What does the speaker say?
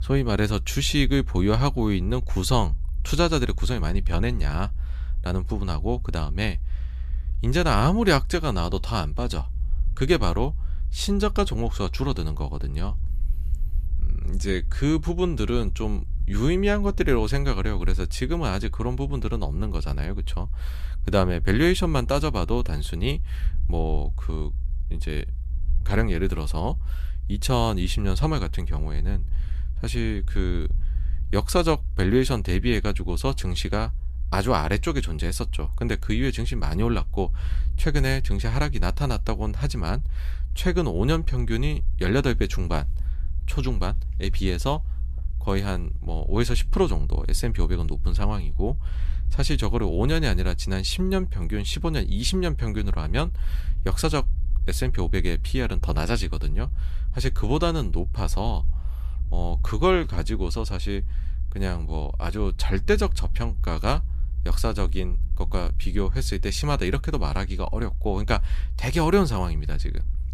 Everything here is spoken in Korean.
소위 말해서 주식을 보유하고 있는 구성, 투자자들의 구성이 많이 변했냐. 라는 부분하고, 그 다음에, 인제는 아무리 악재가 나와도 다안 빠져. 그게 바로 신저가 종목수가 줄어드는 거거든요. 이제 그 부분들은 좀 유의미한 것들이라고 생각을 해요. 그래서 지금은 아직 그런 부분들은 없는 거잖아요. 그쵸? 그 다음에 밸류에이션만 따져봐도 단순히, 뭐, 그, 이제, 가령 예를 들어서 2020년 3월 같은 경우에는 사실 그 역사적 밸류에이션 대비해가지고서 증시가 아주 아래쪽에 존재했었죠. 근데 그 이후에 증시 많이 올랐고, 최근에 증시 하락이 나타났다고는 하지만, 최근 5년 평균이 18배 중반, 초중반에 비해서 거의 한뭐 5에서 10% 정도 S&P 500은 높은 상황이고, 사실 저거를 5년이 아니라 지난 10년 평균, 15년, 20년 평균으로 하면, 역사적 S&P 500의 PR은 더 낮아지거든요. 사실 그보다는 높아서, 어, 그걸 가지고서 사실 그냥 뭐 아주 절대적 저평가가 역사적인 것과 비교했을 때 심하다 이렇게도 말하기가 어렵고 그러니까 되게 어려운 상황입니다 지금